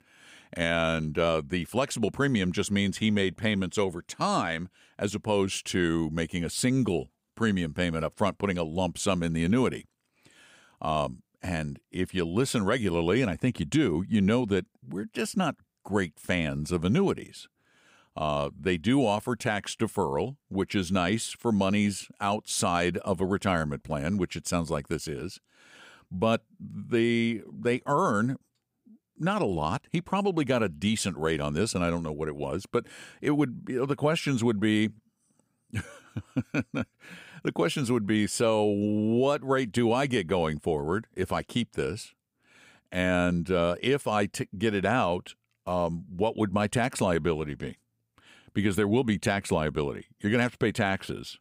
And uh, the flexible premium just means he made payments over time, as opposed to making a single. Premium payment up front, putting a lump sum in the annuity, um, and if you listen regularly, and I think you do, you know that we're just not great fans of annuities. Uh, they do offer tax deferral, which is nice for monies outside of a retirement plan, which it sounds like this is. But they they earn not a lot. He probably got a decent rate on this, and I don't know what it was, but it would. Be, you know, the questions would be. the questions would be so, what rate do I get going forward if I keep this? And uh, if I t- get it out, um, what would my tax liability be? Because there will be tax liability. You're going to have to pay taxes